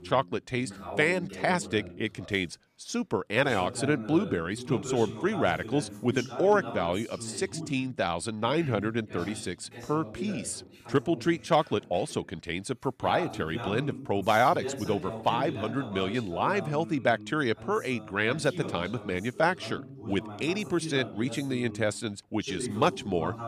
chocolate taste fantastic, it contains super antioxidant blueberries to absorb free radicals with an auric value of 16,936 per piece. Triple Treat chocolate also contains a proprietary blend of probiotics with over 500 million live healthy bacteria per 8 grams at the time of manufacture, with 80% reaching the intestines, which is much more